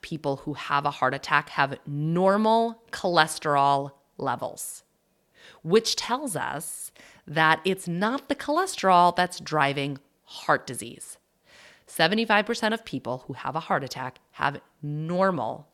people who have a heart attack have normal cholesterol levels which tells us that it's not the cholesterol that's driving heart disease. 75% of people who have a heart attack have normal